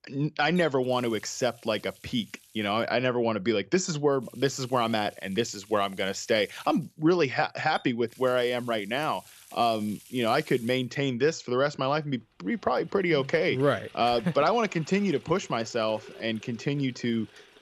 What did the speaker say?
i never want to accept like a peak you know I, I never want to be like this is where this is where i'm at and this is where i'm going to stay i'm really ha- happy with where i am right now Um, you know i could maintain this for the rest of my life and be pre- probably pretty okay right? uh, but i want to continue to push myself and continue to